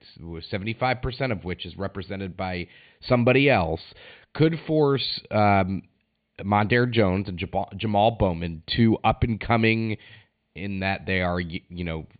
75 percent of which is represented by somebody else, could force. Um, Mondaire Jones and Jamal, Jamal Bowman, two up and coming, in that they are you know